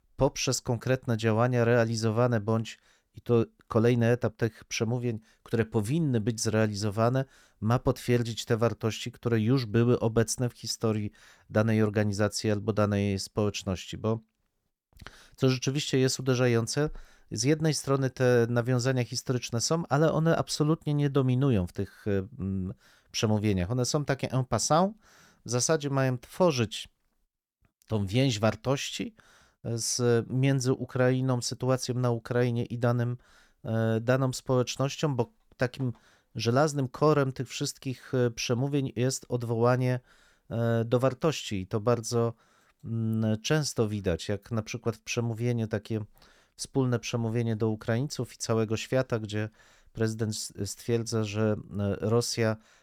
poprzez konkretne działania realizowane bądź i to kolejny etap tych przemówień, które powinny być zrealizowane ma potwierdzić te wartości, które już były obecne w historii danej organizacji albo danej jej społeczności, bo. Co rzeczywiście jest uderzające, z jednej strony te nawiązania historyczne są, ale one absolutnie nie dominują w tych przemówieniach. One są takie en passant. W zasadzie mają tworzyć tą więź wartości z między Ukrainą, sytuacją na Ukrainie i danym, daną społecznością, bo takim żelaznym korem tych wszystkich przemówień jest odwołanie do wartości i to bardzo. Często widać, jak na przykład w przemówienie takie wspólne przemówienie do Ukraińców i całego świata, gdzie prezydent stwierdza, że Rosja